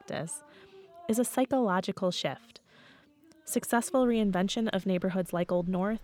is a psychological shift successful reinvention of neighborhoods like old